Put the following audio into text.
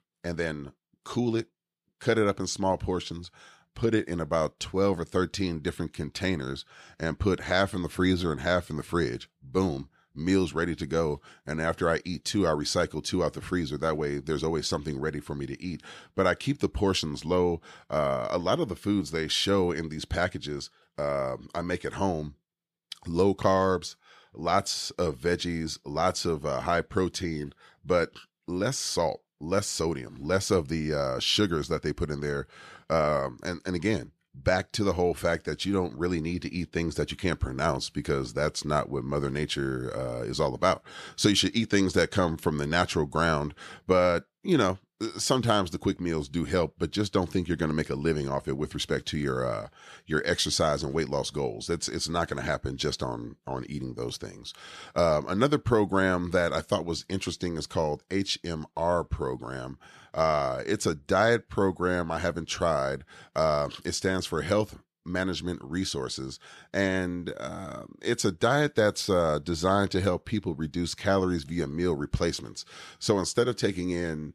and then cool it, cut it up in small portions, put it in about 12 or 13 different containers, and put half in the freezer and half in the fridge. Boom. Meals ready to go, and after I eat two, I recycle two out the freezer. That way, there's always something ready for me to eat. But I keep the portions low. Uh, a lot of the foods they show in these packages, uh, I make at home. Low carbs, lots of veggies, lots of uh, high protein, but less salt, less sodium, less of the uh, sugars that they put in there. Um, and and again back to the whole fact that you don't really need to eat things that you can't pronounce because that's not what mother nature uh, is all about so you should eat things that come from the natural ground but you know sometimes the quick meals do help but just don't think you're gonna make a living off it with respect to your uh, your exercise and weight loss goals it's it's not gonna happen just on on eating those things um, another program that I thought was interesting is called HMR program uh, it's a diet program I haven't tried uh, it stands for health management resources and uh, it's a diet that's uh, designed to help people reduce calories via meal replacements so instead of taking in